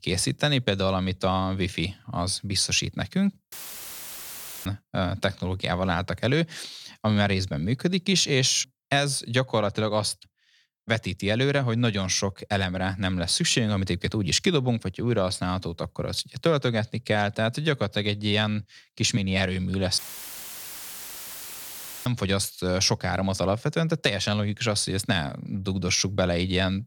készíteni, például amit a wifi az biztosít nekünk, ilyen technológiával álltak elő, ami már részben működik is, és ez gyakorlatilag azt vetíti előre, hogy nagyon sok elemre nem lesz szükségünk, amit egyébként úgy is kidobunk, vagy ha újra használhatót, akkor azt ugye töltögetni kell. Tehát gyakorlatilag egy ilyen kis mini erőmű lesz nem fogyaszt azt sok áram az alapvetően, tehát teljesen logikus az, hogy ezt ne dugdossuk bele egy ilyen